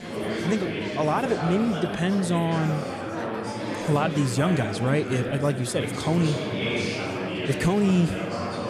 i think a lot of it maybe depends on a lot of these young guys right it, like you said if coney if coney